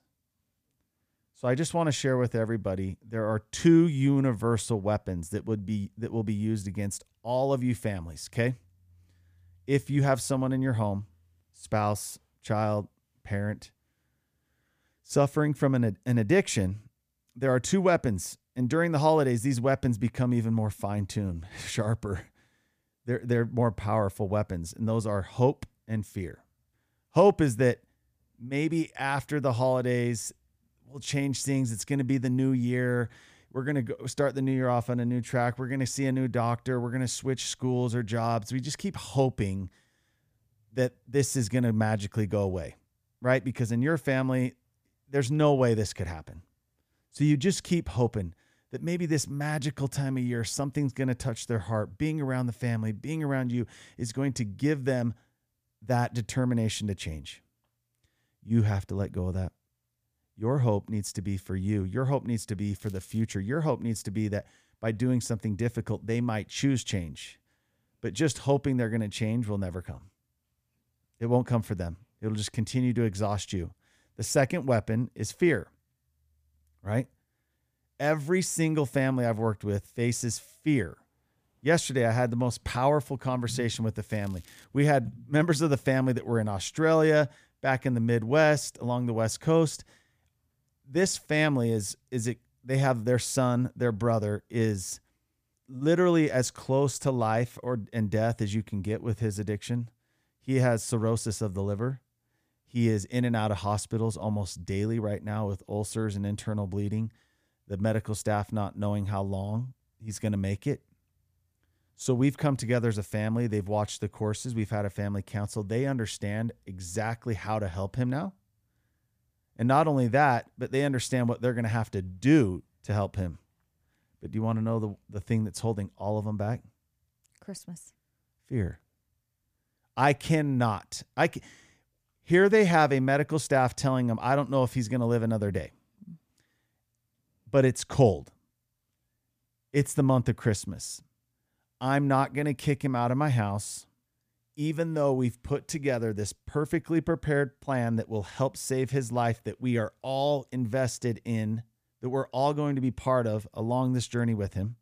so i just want to share with everybody there are two universal weapons that would be that will be used against all of you families okay if you have someone in your home spouse child parent suffering from an, an addiction there are two weapons and during the holidays these weapons become even more fine-tuned sharper they're, they're more powerful weapons and those are hope and fear hope is that maybe after the holidays We'll change things. It's going to be the new year. We're going to go start the new year off on a new track. We're going to see a new doctor. We're going to switch schools or jobs. We just keep hoping that this is going to magically go away, right? Because in your family, there's no way this could happen. So you just keep hoping that maybe this magical time of year, something's going to touch their heart. Being around the family, being around you is going to give them that determination to change. You have to let go of that. Your hope needs to be for you. Your hope needs to be for the future. Your hope needs to be that by doing something difficult, they might choose change. But just hoping they're going to change will never come. It won't come for them. It'll just continue to exhaust you. The second weapon is fear, right? Every single family I've worked with faces fear. Yesterday, I had the most powerful conversation with the family. We had members of the family that were in Australia, back in the Midwest, along the West Coast. This family is—is is it? They have their son. Their brother is literally as close to life and death as you can get with his addiction. He has cirrhosis of the liver. He is in and out of hospitals almost daily right now with ulcers and internal bleeding. The medical staff not knowing how long he's going to make it. So we've come together as a family. They've watched the courses. We've had a family council. They understand exactly how to help him now and not only that, but they understand what they're going to have to do to help him. But do you want to know the, the thing that's holding all of them back? Christmas. Fear. I cannot. I can... Here they have a medical staff telling them I don't know if he's going to live another day. But it's cold. It's the month of Christmas. I'm not going to kick him out of my house. Even though we've put together this perfectly prepared plan that will help save his life, that we are all invested in, that we're all going to be part of along this journey with him.